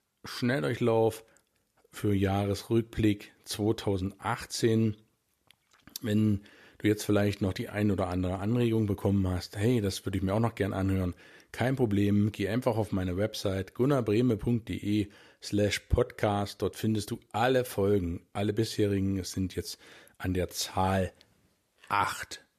schneller für Jahresrückblick 2018, wenn jetzt vielleicht noch die ein oder andere Anregung bekommen hast, hey, das würde ich mir auch noch gerne anhören, kein Problem, geh einfach auf meine Website gunnarbrehme.de slash podcast, dort findest du alle Folgen, alle bisherigen, es sind jetzt an der Zahl